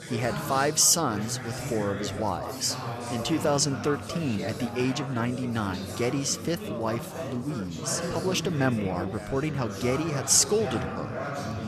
He had five sons with four of his wives. In 2013, at the age of 99, Getty's fifth wife, Louise, published a memoir reporting how Getty had scolded her